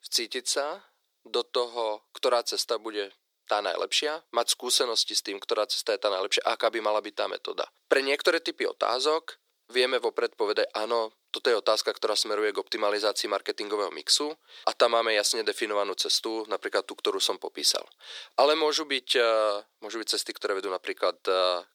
vcítiť sa do toho, ktorá cesta bude tá najlepšia, mať skúsenosti s tým, ktorá cesta je tá najlepšia, aká by mala byť tá metóda. Pre niektoré typy otázok vieme vopred povedať, áno, toto je otázka, ktorá smeruje k optimalizácii marketingového mixu a tam máme jasne definovanú cestu, napríklad tú, ktorú som popísal. Ale môžu byť, môžu byť cesty, ktoré vedú napríklad